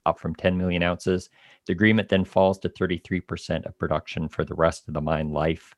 up from 10 million ounces. The agreement then falls to 33% of production for the rest of the mine life,